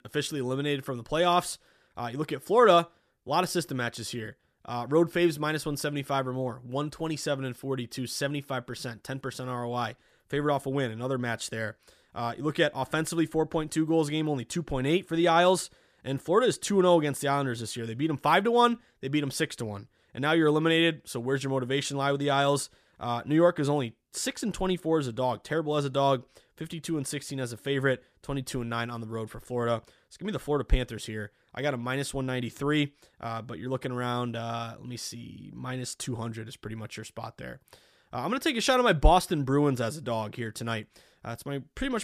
officially eliminated from the playoffs. Uh, you look at Florida, a lot of system matches here. Uh, road faves, minus 175 or more, 127 and 42, 75%, 10% ROI favorite off a win another match there uh, you look at offensively 4.2 goals a game only 2.8 for the isles and florida is 2-0 against the islanders this year they beat them 5-1 they beat them 6-1 and now you're eliminated so where's your motivation lie with the isles uh, new york is only 6 and 24 as a dog terrible as a dog 52 and 16 as a favorite 22 and 9 on the road for florida Let's give me the florida panthers here i got a minus uh, 193 but you're looking around uh, let me see minus 200 is pretty much your spot there uh, I'm going to take a shot at my Boston Bruins as a dog here tonight. That's uh, pretty